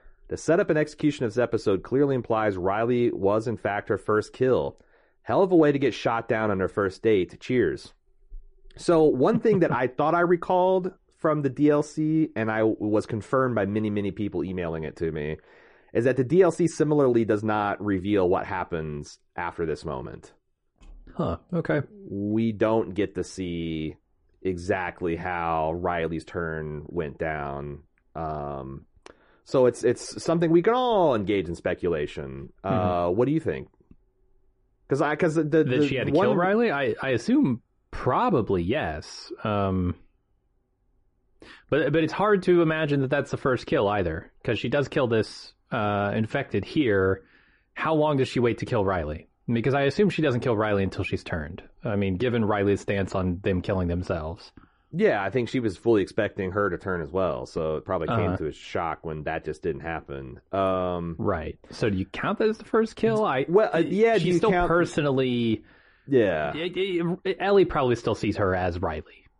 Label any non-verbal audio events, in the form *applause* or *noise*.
The setup and execution of this episode clearly implies Riley was in fact her first kill. Hell of a way to get shot down on her first date. Cheers. So one thing *laughs* that I thought I recalled." From the DLC, and I was confirmed by many, many people emailing it to me, is that the DLC similarly does not reveal what happens after this moment. Huh. Okay. We don't get to see exactly how Riley's turn went down. Um. So it's it's something we can all engage in speculation. Uh, mm-hmm. What do you think? Because I because the that the, she had to one... kill Riley. I I assume probably yes. Um. But but it's hard to imagine that that's the first kill either, because she does kill this uh, infected here. How long does she wait to kill Riley because I assume she doesn't kill Riley until she's turned I mean, given Riley's stance on them killing themselves, yeah, I think she was fully expecting her to turn as well, so it probably came uh-huh. to a shock when that just didn't happen um, right, so do you count that as the first kill i well uh, yeah she's you still count- personally yeah it, it, it, ellie probably still sees her as Riley.